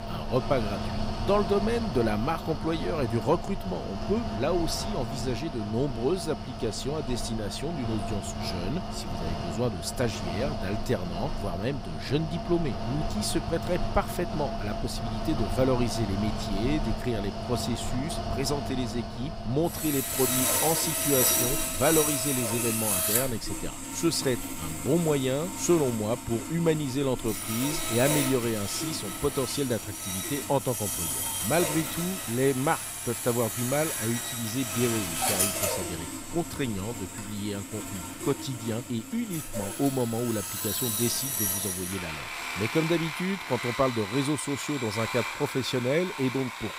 un repas gratuit. Dans le domaine de la marque employeur et du recrutement, on peut Là aussi, envisager de nombreuses applications à destination d'une audience jeune, si vous avez besoin de stagiaires, d'alternants, voire même de jeunes diplômés. L'outil se prêterait parfaitement à la possibilité de valoriser les métiers, d'écrire les processus, présenter les équipes, montrer les produits en situation, valoriser les événements internes, etc. Ce serait un bon moyen, selon moi, pour humaniser l'entreprise et améliorer ainsi son potentiel d'attractivité en tant qu'employeur. Malgré tout, les marques peuvent avoir du mal à à à utiliser beryl, car il peut s'avérer contraignant de publier un contenu quotidien et uniquement au moment où l'application décide de vous envoyer l'alerte. Mais comme d'habitude, quand on parle de réseaux sociaux dans un cadre professionnel et donc pour